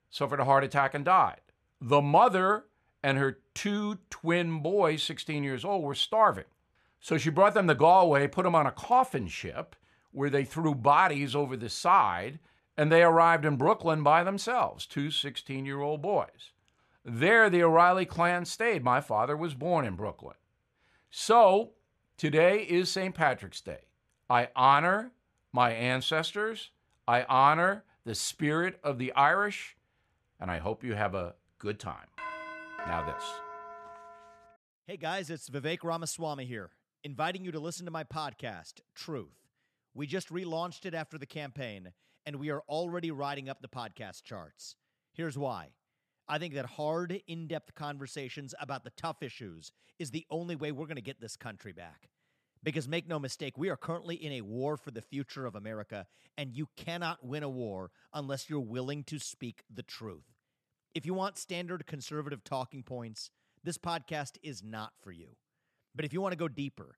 suffered a heart attack and died. The mother and her two twin boys, 16 years old, were starving. So she brought them to Galway, put them on a coffin ship where they threw bodies over the side, and they arrived in Brooklyn by themselves, two 16 year old boys. There the O'Reilly clan stayed. My father was born in Brooklyn. So, Today is St. Patrick's Day. I honor my ancestors. I honor the spirit of the Irish. And I hope you have a good time. Now, this. Hey guys, it's Vivek Ramaswamy here, inviting you to listen to my podcast, Truth. We just relaunched it after the campaign, and we are already riding up the podcast charts. Here's why. I think that hard, in depth conversations about the tough issues is the only way we're going to get this country back. Because make no mistake, we are currently in a war for the future of America, and you cannot win a war unless you're willing to speak the truth. If you want standard conservative talking points, this podcast is not for you. But if you want to go deeper